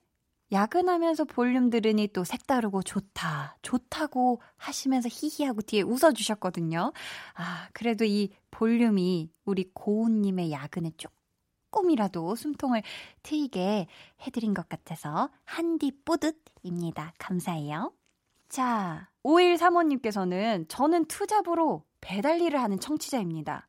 야근하면서 볼륨 들으니 또 색다르고 좋다. 좋다고 하시면서 히히하고 뒤에 웃어 주셨거든요. 아, 그래도 이 볼륨이 우리 고운 님의 야근에 쪽 꿈이라도 숨통을 트이게 해 드린 것 같아서 한디 뿌듯입니다. 감사해요. 자, 513호 님께서는 저는 투잡으로 배달 일을 하는 청취자입니다.